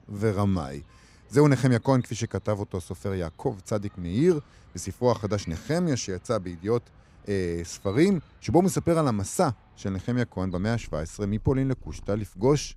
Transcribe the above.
ורמאי. זהו נחמיה כהן כפי שכתב אותו סופר יעקב צדיק מאיר בספרו החדש נחמיה שיצא בידיעות אה, ספרים, שבו מספר על המסע. של נחמיה כהן במאה ה-17, מפולין לקושטה לפגוש